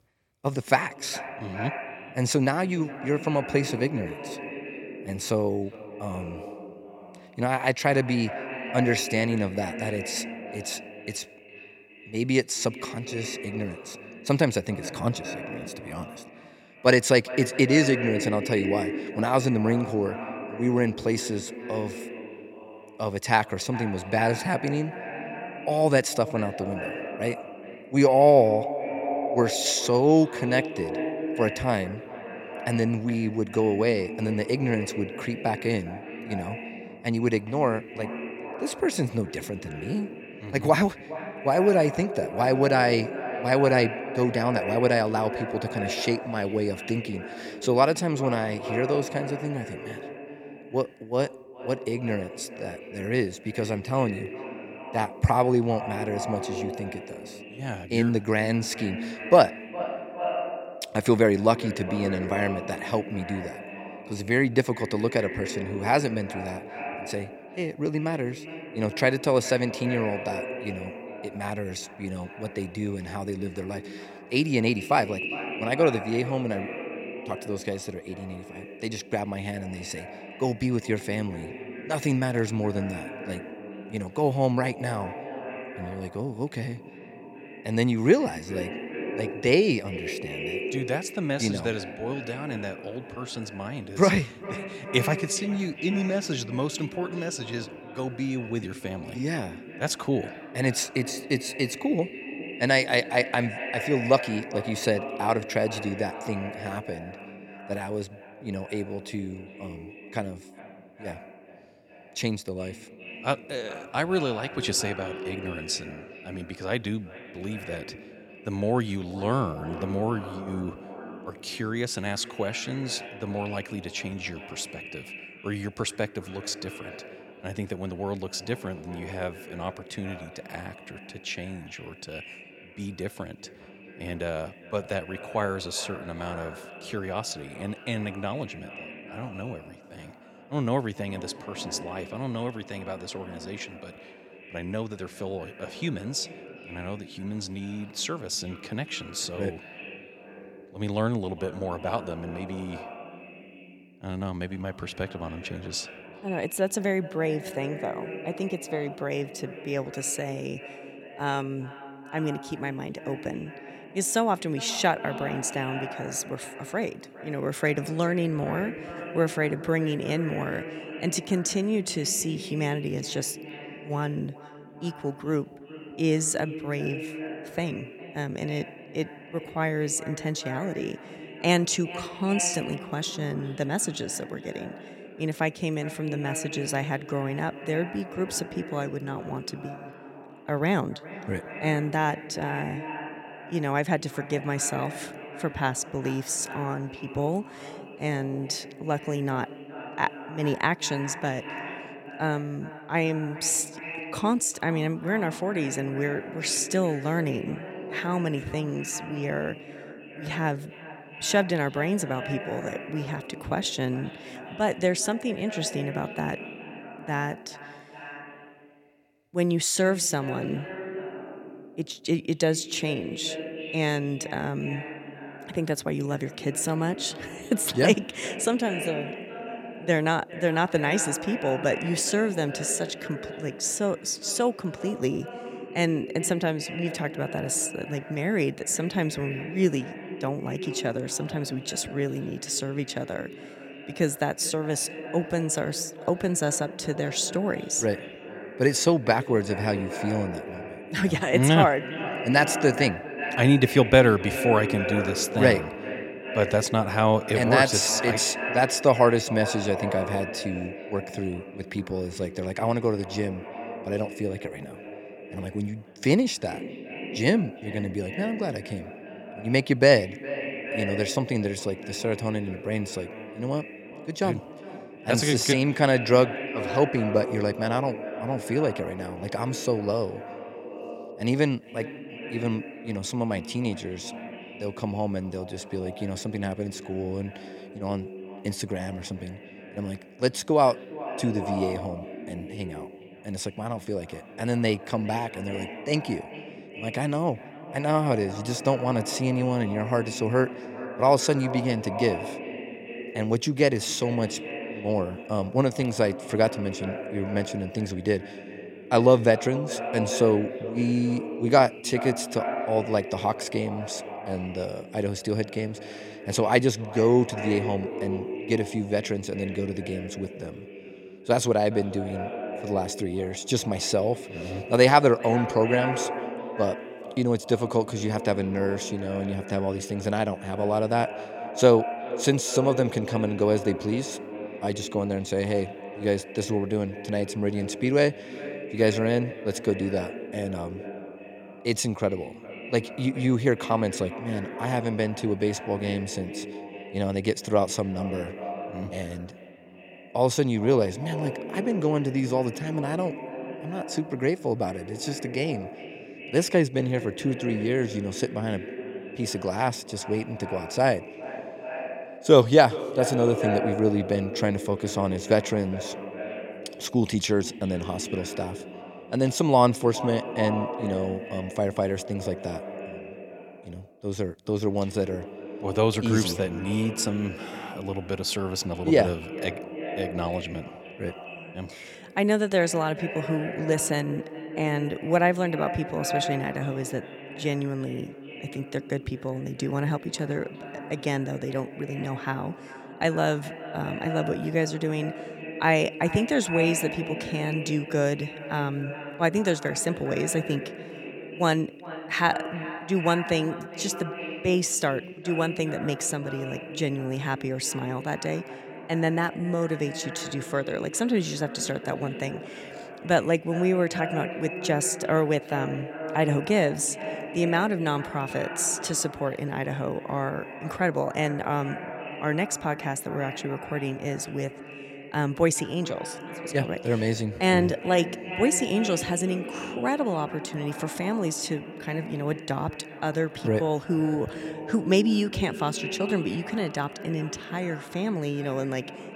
of the facts. Mm hmm and so now you, you're from a place of ignorance and so um, you know I, I try to be understanding of that that it's, it's, it's maybe it's subconscious ignorance sometimes i think it's conscious ignorance to be honest but it's like it's, it is ignorance and i'll tell you why when i was in the marine corps we were in places of, of attack or something was bad is happening all that stuff went out the window right we all were so connected for a time and then we would go away and then the ignorance would creep back in you know and you would ignore like this person's no different than me mm-hmm. like why why would i think that why would i why would i go down that why would i allow people to kind of shape my way of thinking so a lot of times when i hear those kinds of things i think man what what what ignorance that there is because i'm telling you that probably won't matter as much as you think it does yeah in the grand scheme but I feel very lucky to be in an environment that helped me do that cuz so it's very difficult to look at a person who hasn't been through that and say hey it really matters you know try to tell a 17 year old that you know it matters you know what they do and how they live their life 80 and 85 like when I go to the VA home and I talk to those guys that are 80 and 85 they just grab my hand and they say go be with your family nothing matters more than that like you know go home right now and you're like oh okay and then you realize like like they understand it dude that's the message you know. that is boiled down in that old person's mind is right if I could send you any message the most important message is go be with your family yeah that's cool and it's it's it's it's cool and I am I, I, I feel lucky like you said out of tragedy that thing happened that I was you know able to um, kind of yeah change the life I, uh, I really like what you say about ignorance and I mean because I do believe that the more you learn the more you are curious and ask questions the more likely to change your perspective or your perspective looks different and i think that when the world looks different then you have an opportunity to act or to change or to be different and uh, but that requires a certain amount of curiosity and, and acknowledgement that i don't know everything i don't know everything in this person's life i don't know everything about this organization but but i know that they're full of humans and I know that humans need service and connections. So, right. let me learn a little bit more about them, and maybe, I don't know, maybe my perspective on them changes. I know it's that's a very brave thing, though. I think it's very brave to be able to say, um, "I'm going to keep my mind open," because so often we shut our brains down because we're f- afraid. You know, we're afraid of learning more, we're afraid of bringing in more, and to continue to see humanity as just one equal group. Is a brave thing, um, and it it requires intentionality, and to constantly question the messages that we're getting. I mean, if I came in from the messages I had growing up, there'd be groups of people I would not want to be around. Right, and that uh, you know I've had to forgive myself for past beliefs on people, and luckily not many actions, but. Um, I am st- const, I mean, I'm, we're in our forties and we're, we're still learning how many things we are, we have shoved in our brains about people that we have to question, but there's something interesting about that, that when you serve someone, it, it, it does change. And, um, I think that's why you love your kids so much. it's yeah. like, sometimes they're they're not they're not the nicest people but you serve them to such com- like so so completely and and sometimes we've talked about that as like married that sometimes when we really don't like each other sometimes we just really need to serve each other because that service opens our opens us up to their stories right but it's so backwards of how you feel in that moment yeah, yeah it's mm-hmm. hard and that's the thing i need to feel better before i can do this thing right but that's not how it and works and that's, that's the hardest message i think i've had to work through with people is like they're like i want to go to the gym but i don't feel like it right now and i'm like when you finish that gym you're going to be like man i'm glad i came when you make your bed you know there's something there's like the serotonin in your brain it's like you know what good job dude, that's and it's a good, the good. same kind of drug of helping but you're like man i don't i don't feel like it right now like i'm so low and even like even you know some of my teenagers They'll come home and they'll just be like, you know, something happened in school, and you know, on Instagram or something. And I'm like, let's go out to the VA home and hang out. And it's like, well, I don't feel like it. And then they come back and they're like, thank you. I'm like, I know, I know how it is. You just don't want to see anyone, and your heart is so hurt. But all of a sudden, you begin to give, and what you get is so much more. Um, one of the things I forgot to mention, we mentioned in things we did. I love veterans, and so we we got tickets to all the, like the Hawks games and the idaho steelhead games and so i just go to the va home and get a few veterans and then go to the games with them so that's what i've been doing for the last three years just myself mm-hmm. now they have their own programs but you know it's difficult because you have to have a nurse you know and you have to have all these things and i don't have a lot of that so since some of them can come and go as they please i just go in there and say hey you guys this is what we're doing tonight's meridian speedway if you guys are in let's go do that and um it's incredible like you, you hear comments like, Man, I haven't been to a baseball game since, you know, and it gets throughout some number. Mm. And all of a sudden you realize, man, like I've been going to these all the time and I don't I'm not super grateful about it. It's just a game. But this guy's been here for two or three years, you know, sitting behind a piece of glass, just waiting to go outside. So yeah, that's another thing that we've really been trying to focus on is veterans, school teachers, and then hospital staff. And then some law enforcement and you know um, firefighters things like that um, you know those are those are ones that are or those are easy. groups that need some a little bit of service and a little yeah. bit of ag- acknowledgement right yeah. Yeah. I know that there's a lot of people who listen and what I've learned about people especially in Idaho is that genuinely I think they're good people and they do want to help each other again though they don't really know how I love um, I love what you guys are doing I I think there's ways that people can do good. Um, well I think there's very simple ways. I think one ha, do one thing, just the base start. Do one thing that makes somebody like genuinely happy or smile that day and then that motivates you to do further. Like sometimes you just have to start that one thing. But like when we were talking about with just or with um Idaho Gives, the amount of nonprofits to support in Idaho are incredible and um our next podcast that we're actually recording is with um, boise angels that's what it's yeah, called right they're amazing and mm. like boise angels has an incredible opportunity for families to kind of you know adopt other people right. who, who maybe you can't foster children but you can adopt an entire family you know and like